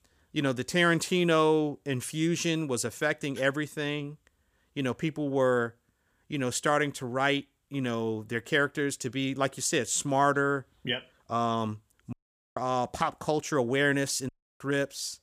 You know, the Tarantino infusion was affecting everything. You know, people were, you know, starting to write, you know, their characters to be, like you said, smarter. Yep. Um, uh, pop culture awareness in scripts.